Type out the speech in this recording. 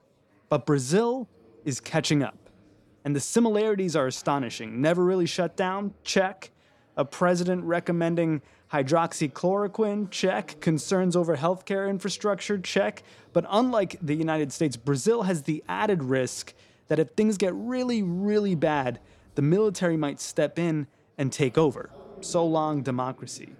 But Brazil is catching up. And the similarities are astonishing. Never really shut down? Check. A president recommending hydroxychloroquine? Check. Concerns over healthcare infrastructure? Check. But unlike the United States, Brazil has the added risk that if things get really, really bad, the military might step in and take over. So long, democracy.